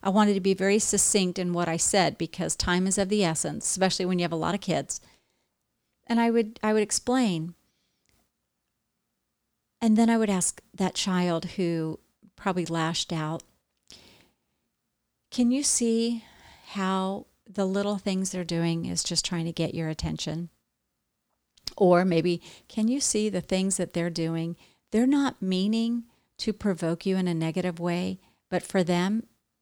i wanted to be very succinct in what i said because time is of the essence especially when you have a lot of kids and i would i would explain and then i would ask that child who probably lashed out can you see how the little things they're doing is just trying to get your attention. Or maybe, can you see the things that they're doing? They're not meaning to provoke you in a negative way, but for them,